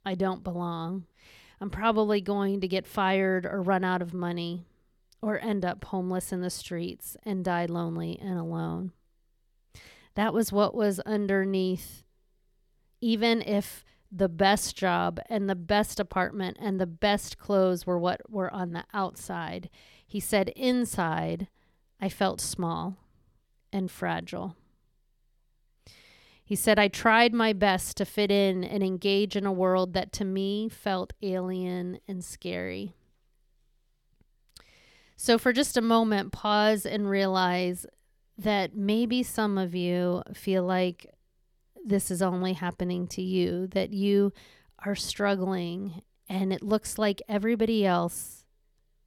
I don't belong, I'm probably going to get fired or run out of money. Or end up homeless in the streets and die lonely and alone. That was what was underneath, even if the best job and the best apartment and the best clothes were what were on the outside. He said, inside, I felt small and fragile. He said, I tried my best to fit in and engage in a world that to me felt alien and scary. So for just a moment pause and realize that maybe some of you feel like this is only happening to you that you are struggling and it looks like everybody else